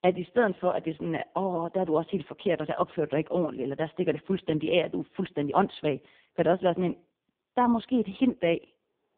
at i stedet for, at det er sådan, at oh, der er du også helt forkert, og der opfører du dig ikke ordentligt, eller der stikker det fuldstændig af, at du er fuldstændig åndssvag, kan det også være sådan en, der er måske et hint af,